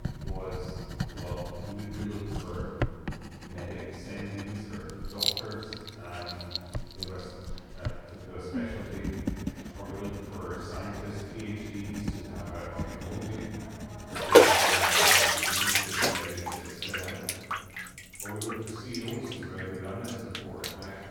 was well we, we look for medics md's or doctors um who have a, a particular specialty or we look for scientists phd's who have a technology that they've uh, they've honed that's ready to spin out or we look for ceos who've already done this before and i